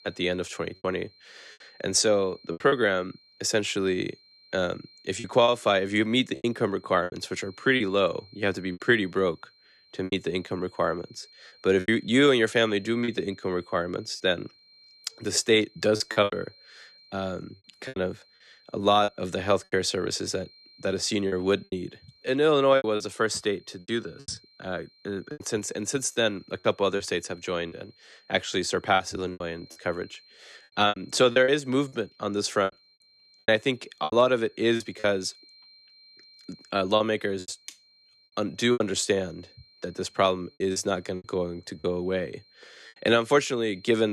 at the end of 2020. And so the program essentially um if you qualify, if you meet the income requirements, which are pretty low. You have to be pretty broke to meet the income requirements. But if you you and your family do meet the income requirements, then the state does cover um kind of a lot of the healthcare services that That a senior would need. And Illinois was the first state to do this, Uh, and and since and since then, a couple other states have joined and actually surpassed Illinois in its coverage. Um, So there is movement on this front, and I think a lot of it is because uh, lawmakers do understand that this problem is not going to go away. And unfortunately, given